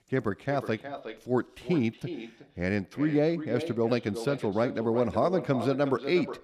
Kemper Catholic, 14th. And in 3A, Estherville Lincoln Central ranked number one. Harlan comes in at number eight.